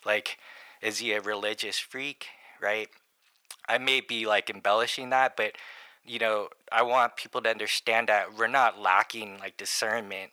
Like, is he a religious freak?" Right? I may be like embellishing that, but you know, I want people to understand that we're not lacking like discernment